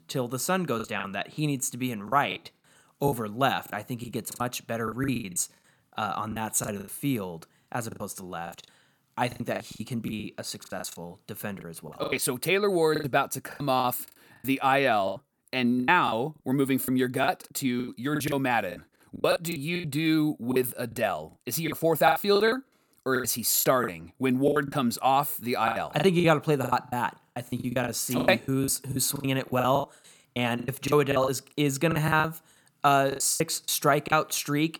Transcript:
till the sun goes down that he needs to be in right over left i think he gets much better reads uh, on that side of the field as opposed to left I think that he can be a successful defender as well. Okay, so Taylor Ward's about to come off the IL, and now we're moving from your gut to your Joe Madden. What do you do with Adele? Is he your fourth outfielder, or is he starting when Ward comes off the IL? I think you got to play the hot bat. I think you got to see okay. who's who's swinging it well, and if Joe Adele is is going to have a six strikeout streak